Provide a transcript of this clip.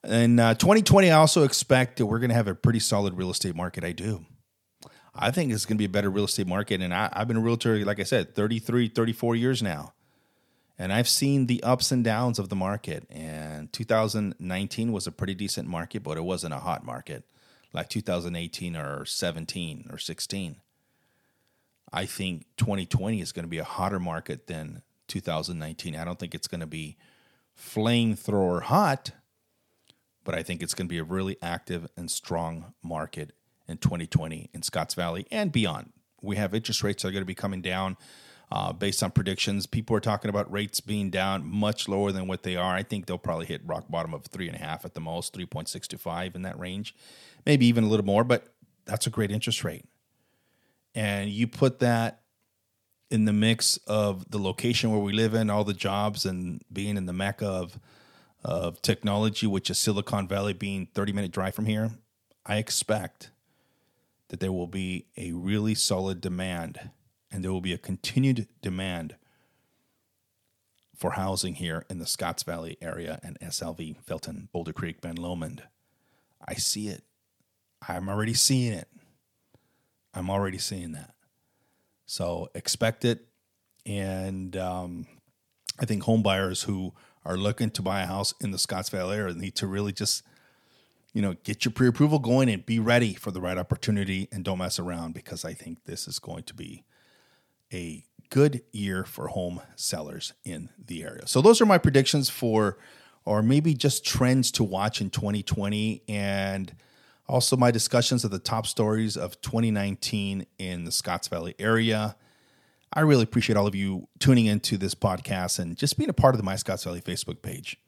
And 2020, I also expect that we're going to have a pretty solid real estate market. I do. I think it's going to be a better real estate market. And I, I've been a realtor, like I said, 33, 34 years now. And I've seen the ups and downs of the market. And 2019 was a pretty decent market, but it wasn't a hot market like 2018 or 17 or 16. I think 2020 is going to be a hotter market than 2019. I don't think it's going to be flamethrower hot. But I think it's going to be a really active and strong market in 2020 in Scotts Valley and beyond. We have interest rates that are going to be coming down, uh, based on predictions. People are talking about rates being down much lower than what they are. I think they'll probably hit rock bottom of three and a half at the most, three point six to five in that range, maybe even a little more. But that's a great interest rate, and you put that in the mix of the location where we live in, all the jobs, and being in the mecca of of technology which is silicon valley being 30 minute drive from here i expect that there will be a really solid demand and there will be a continued demand for housing here in the scotts valley area and slv felton boulder creek ben lomond i see it i'm already seeing it i'm already seeing that so expect it and um i think home buyers who are Looking to buy a house in the Scotts Valley area, need to really just you know get your pre approval going and be ready for the right opportunity and don't mess around because I think this is going to be a good year for home sellers in the area. So, those are my predictions for or maybe just trends to watch in 2020, and also my discussions of the top stories of 2019 in the Scotts Valley area. I really appreciate all of you tuning into this podcast and just being a part of the My Scotts Valley Facebook page.